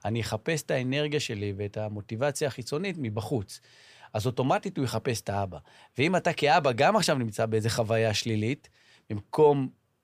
אני אחפש את האנרגיה שלי ואת המוטיבציה החיצונית מבחוץ. אז אוטומטית הוא יחפש את האבא. ואם אתה כאבא גם עכשיו נמצא באיזו חוויה שלילית, במקום